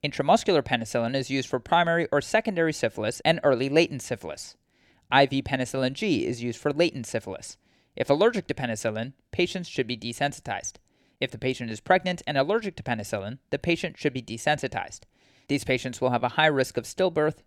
intramuscular penicillin is used for primary or secondary syphilis and early latent syphilis. IV penicillin G is used for latent syphilis. If allergic to penicillin, patients should be desensitized. If the patient is pregnant and allergic to penicillin, the patient should be desensitized. These patients will have a high risk of stillbirth,